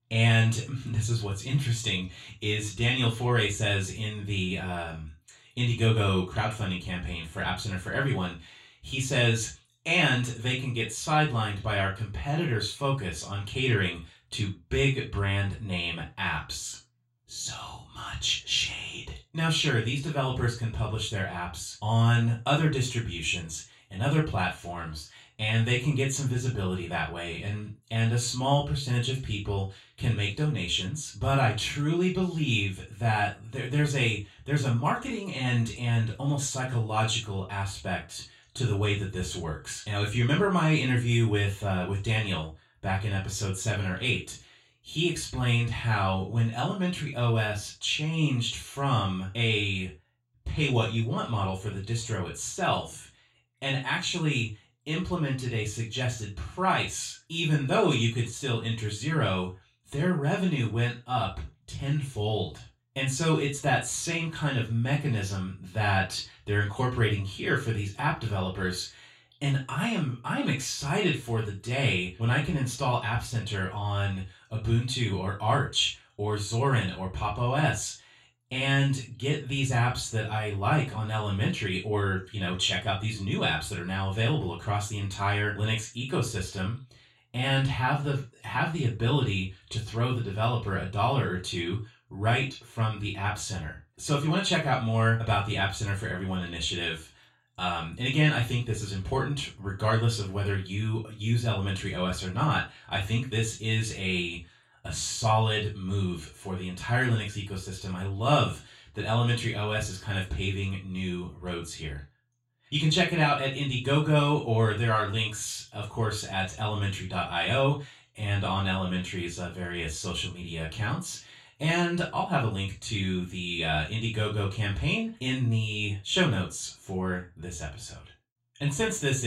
And this is what's interesting is Daniel Foray says in the um, Indiegogo crowdfunding campaign for App Center for Everyone, he says, and they can get sidelined by our competitors' focus on catering to big brand name apps. So much shade. Now, sure, these developers can publish their apps on other distributions and other platforms, and they can get some visibility that way, and and a small percentage of people can make donations. But I truly believe that there, there's a there's a marketing and and almost psychological aspect to the way that this works. Now, if you remember my interview with uh, with Daniel back in episode seven or eight. He explained how when Elementary OS changed from a pay what you want model for the distro itself and actually implemented a suggested price, even though you could still enter zero, their revenue went up tenfold. And so it's that same kind of mechanism that they're incorporating here for these app developers and i am i'm am excited for the day when i can install app center on ubuntu or arch or zorin or popos and get these apps that i like on elementary or you know check out these new apps that are now available across the entire linux ecosystem and have the have the ability to throw the developer a dollar or two right from the app center so if you want to check out more about the app center for everyone initiative um, and again i think this is important regardless of whether you use elementary os or not i think this is a, a solid move for the entire linux ecosystem i love that elementary os is kind of paving new roads here you can check it out at indiegogo or there are links of course at elementary.io and on elementary's uh, various social media accounts and I'll have a link to the uh, Indiegogo campaign in the show notes for this episode. And since this